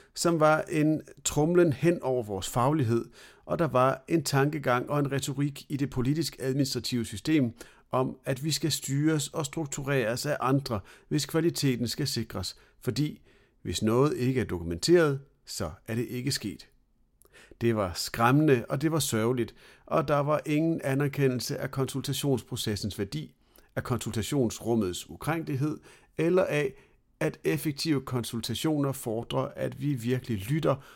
som var en trumlen hen over vores faglighed, og der var en tankegang og en retorik i det politisk-administrative system om, at vi skal styres og struktureres af andre, hvis kvaliteten skal sikres. Fordi hvis noget ikke er dokumenteret, så er det ikke sket. Det var skræmmende, og det var sørgeligt, og der var ingen anerkendelse af konsultationsprocessens værdi, af konsultationsrummets ukrænkelighed, eller af, at effektive konsultationer fordrer, at vi virkelig lytter